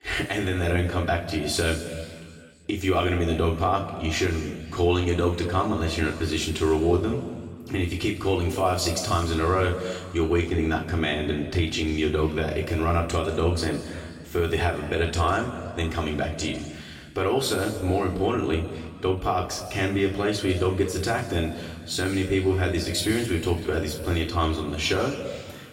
and then they don't come back to you. So, if you are going to be in the dog park, you shouldn't be calling your dog to come unless you're in a position to reward them. And if you keep calling five, six times in a row, you're weakening that command and teaching your dog that it can run up to other dogs and further have a better time than coming back to you. But also, more importantly, dog parks can be a place where your dog gets attacked. And so many people have had this experience. We've talked about this plenty of times on the show